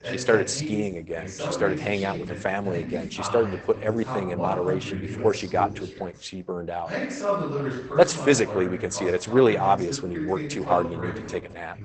She started skiing again. She started hanging out with her family again. She started to put everything in moderation before she got to a point she burned out. That's physically, we can see it. It's really obvious when you've worked too hard and you need to take a nap.